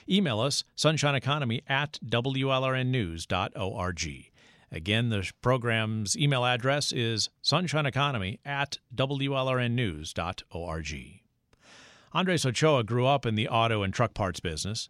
email us sunshine economy at WLRNnews.org. again the program's email address is sunshine economy at WLRNnews.org andré sochoa grew up in the auto and truck parts business.